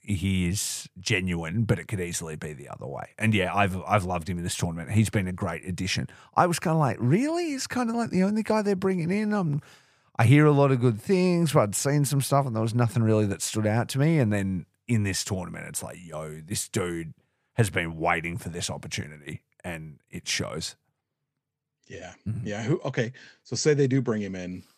he is genuine, but it could easily be the other way. And yeah, I've, I've loved him in this tournament. He's been a great addition. I was kind of like, really? He's kind of like the only guy they're bringing in. i um, I hear a lot of good things, but I'd seen some stuff and there was nothing really that stood out to me. And then, in this tournament, it's like, yo, this dude has been waiting for this opportunity and it shows. Yeah. Mm-hmm. Yeah. Who okay? So say they do bring him in.